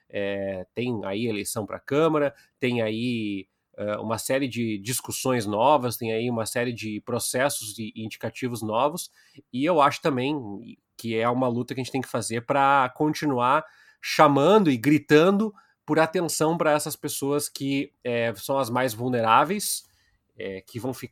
É, tem aí eleição para a Câmara, tem aí é, uma série de discussões novas, tem aí uma série de processos e indicativos novos. E eu acho também que é uma luta que a gente tem que fazer para continuar chamando e gritando por atenção para essas pessoas que é, são as mais vulneráveis. É, que vão